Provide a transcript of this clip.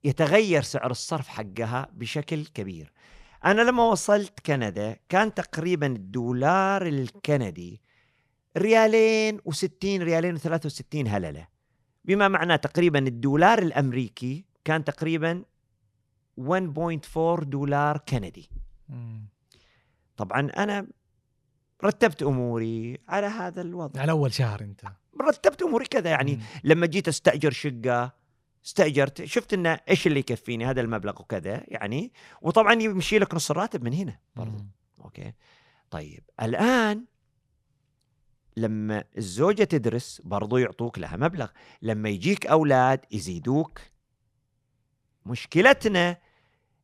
يتغير سعر الصرف حقها بشكل كبير أنا لما وصلت كندا كان تقريبا الدولار الكندي ريالين وستين ريالين وثلاثة وستين هللة بما معناه تقريبا الدولار الأمريكي كان تقريبا 1.4 دولار كندي مم. طبعا أنا رتبت اموري على هذا الوضع على اول شهر انت رتبت اموري كذا يعني م. لما جيت استاجر شقه استاجرت شفت انه ايش اللي يكفيني هذا المبلغ وكذا يعني وطبعا يمشي لك نص الراتب من هنا برضو. اوكي طيب الان لما الزوجه تدرس برضو يعطوك لها مبلغ، لما يجيك اولاد يزيدوك مشكلتنا